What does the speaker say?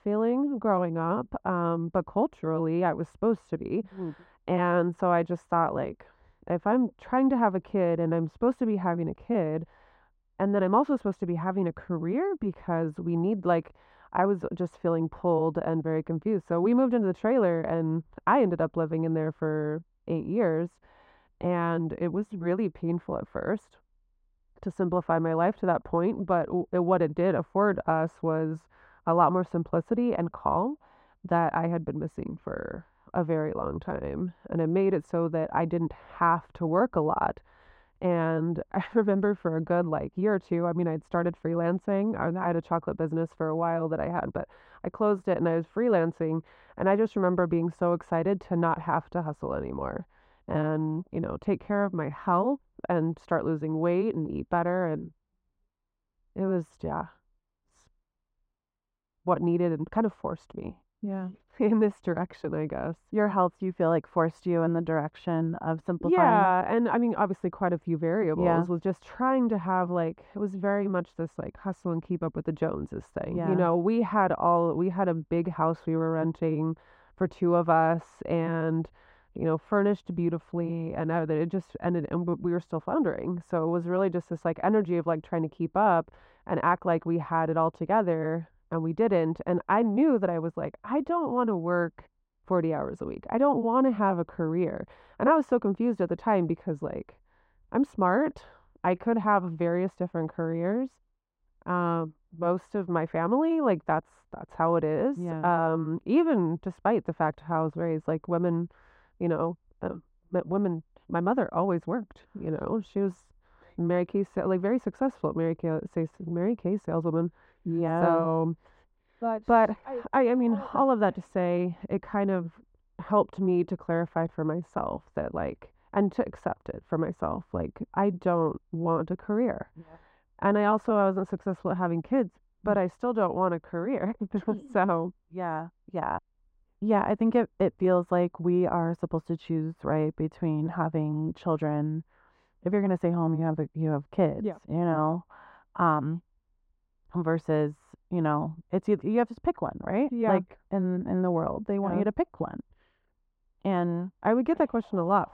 feeling growing up um, but culturally i was supposed to be mm-hmm. and so i just thought like if I'm trying to have a kid and I'm supposed to be having a kid, and then I'm also supposed to be having a career because we need, like, I was just feeling pulled and very confused. So we moved into the trailer and I ended up living in there for eight years. And it was really painful at first to simplify my life to that point. But what it did afford us was a lot more simplicity and calm that I had been missing for. A very long time, and it made it so that I didn't have to work a lot. And I remember for a good like year or two, I mean, I'd started freelancing. I had a chocolate business for a while that I had, but I closed it and I was freelancing. and I just remember being so excited to not have to hustle anymore and you know, take care of my health and start losing weight and eat better. and it was yeah, what needed and kind of forced me. Yeah. In this direction, I guess. Your health, you feel like, forced you in the direction of simplifying. Yeah. And I mean, obviously, quite a few variables yeah. was just trying to have like, it was very much this like hustle and keep up with the Joneses thing. Yeah. You know, we had all we had a big house we were renting for two of us and, you know, furnished beautifully. And uh, it just ended and we were still floundering. So it was really just this like energy of like trying to keep up and act like we had it all together and we didn't. And I knew that I was like, I don't want to work 40 hours a week. I don't want to have a career. And I was so confused at the time because like, I'm smart. I could have various different careers. Um, uh, most of my family, like that's, that's how it is. Yeah. Um, even despite the fact how I was raised, like women, you know, uh, women, my mother always worked, you know, she was Mary Kay, like very successful at Mary Kay Mary Kay saleswoman. Yeah. So, but but I I, I mean all, all, of, all that. of that to say it kind of helped me to clarify for myself that like and to accept it for myself like I don't want a career, yeah. and I also I wasn't successful at having kids, but I still don't want a career. so yeah, yeah, yeah. I think it it feels like we are supposed to choose right between having children. If you're gonna stay home, you have a, you have kids, yeah. you know, um, versus you know, it's you have to just pick one, right? Yeah. like in in the world, they yeah. want you to pick one. And I would get that question a lot